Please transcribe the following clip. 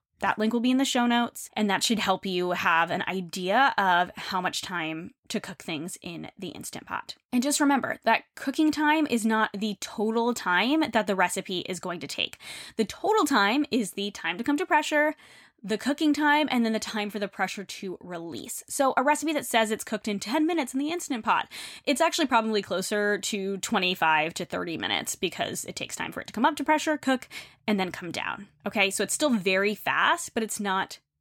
that link will be in the show notes, and that should help you have an idea of how much time to cook things in the Instant Pot. And just remember that cooking time is not the total time that the recipe is going to take, the total time is the time to come to pressure. The cooking time and then the time for the pressure to release. So, a recipe that says it's cooked in 10 minutes in the instant pot, it's actually probably closer to 25 to 30 minutes because it takes time for it to come up to pressure, cook, and then come down. Okay, so it's still very fast, but it's not